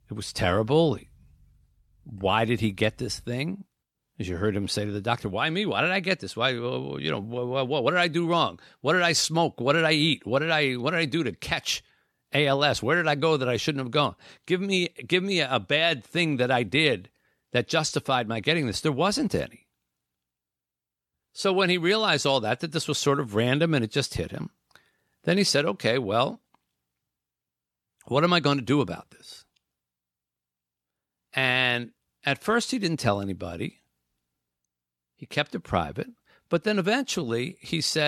It was terrible. Why did he get this thing? As you heard him say to the doctor, why me? Why did I get this? Why, you know, what, what, what did I do wrong? What did I smoke? What did I eat? What did I, what did I do to catch ALS? Where did I go that I shouldn't have gone? Give me, give me a bad thing that I did that justified my getting this. There wasn't any. So when he realized all that, that this was sort of random and it just hit him, then he said, okay, well, what am I going to do about this? And at first, he didn't tell anybody. He kept it private. But then eventually, he